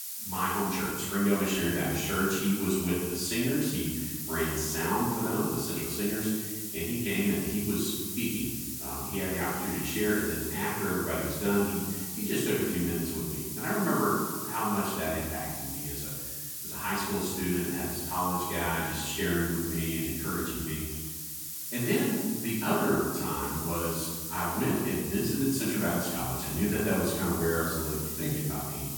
my home church, Springdale Missionary Baptist Church. He was with the singers, he ran sound for them, the Central Singers, and he came and he was speaking. Um, he had the opportunity to share, and then, after everybody was done he he just took a few minutes with me and I remember how much that impacted me as a as a high school student and had this college guy just sharing with me and encouraging me and Then the other time was I went and visited Central Baptist College. I knew that that was kind of where I was like thinking about being,